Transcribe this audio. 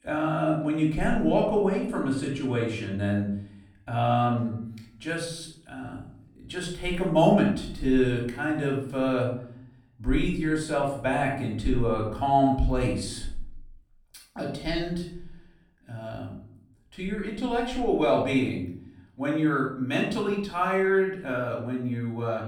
when you can walk away from a situation and um, just uh, just take a moment to kind of uh, breathe yourself back into a calm place. Attend. Uh, to your intellectual well-being, when you're mentally tired, uh, when you uh,